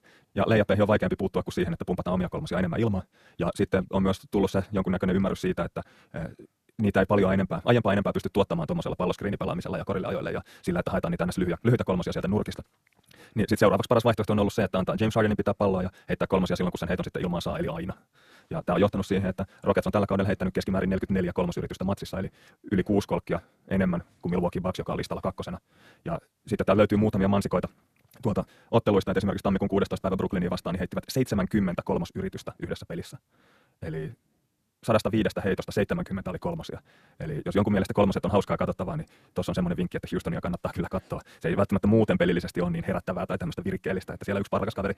ja leijappeihin on vaikeampi – puuttua kuin siihen, että pumpataan omia kolmosia enemmän ilmaa. Ja sitten on myös tullut se jonkunnäköinen ymmärrys siitä, että – niitä ei paljon enempää, aiempaa enempää pysty tuottamaan tuommoisella palloskriinipelaamisella ja korille ajoille ja sillä, että haetaan niitä näissä lyhyitä kolmosia sieltä nurkista. Niin sit seuraavaksi paras vaihtoehto on ollut se, että antaa James Hardenin pitää palloa ja heittää kolmosia silloin, kun sen heiton sitten ilmaan saa, eli aina. tämä on johtanut siihen, että Rockets on tällä kaudella heittänyt keskimäärin 44 kolmosyritystä matsissa, eli yli kuusi kolkkia enemmän Milwaukee Bucks, joka on listalla kakkosena. Ja sitten täällä löytyy muutamia mansikoita tuolta otteluista, että esimerkiksi tammikuun 16. päivä Brooklynia vastaan, niin heittivät 70 kolmosyritystä yhdessä pelissä. Eli 105 heitosta 70 oli kolmosia. Eli jos jonkun mielestä kolmoset on hauskaa ja katsottavaa, niin tuossa on semmoinen vinkki, että Houstonia kannattaa kyllä katsoa. Se ei välttämättä muuten pelillisesti ole niin herättävää tai tämmöistä virikkeellistä, että siellä yksi parrakas kaveri